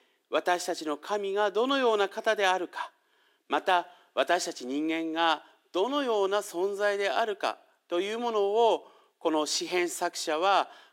私たちの神がどのような方であるかまた私たち人間がどのような存在であるかといいいうもののをこの詩編作者は